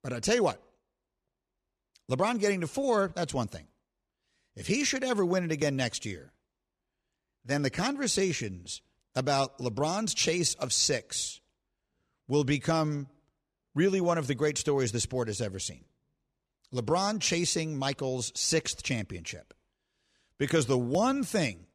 but i tell you what lebron getting to four that's one thing if he should ever win it again next year then the conversations. About LeBron's chase of six will become really one of the great stories the sport has ever seen. LeBron chasing Michael's sixth championship. Because the one thing